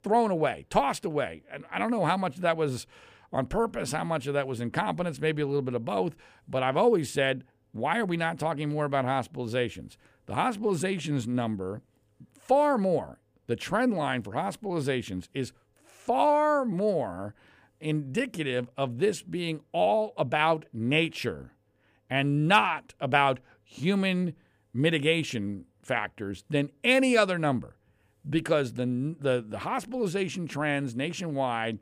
thrown away, tossed away. And I don't know how much of that was on purpose, how much of that was incompetence, maybe a little bit of both. but I've always said, why are we not talking more about hospitalizations? the hospitalization's number far more the trend line for hospitalizations is far more indicative of this being all about nature and not about human mitigation factors than any other number because the, the, the hospitalization trends nationwide